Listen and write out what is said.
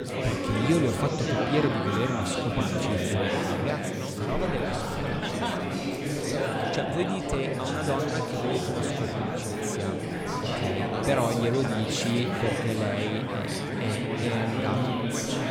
Perché io le ho fatto capire di volere una scopa amicizia. Ma ragazzi, ma sta roba della scopa amicizia. Cioè, voi dite a una donna che volete una scopa amicizia, ok? Però glielo dici perché lei è andata.